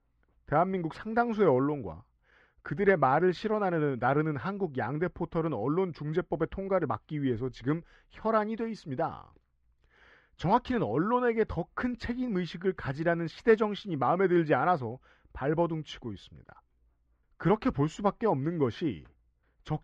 대한민국 상당수의 언론과 그들의 말을 실어나르는 나르는 한국 양대 포털은 언론중재법의 통과를 막기 위해서 지금 혈안이 돼 있습니다. 정확히는 언론에게 더큰 책임의식을 가지라는 시대정신이 마음에 들지 않아서 발버둥치고 있습니다. 그렇게 볼 수밖에 없는 것이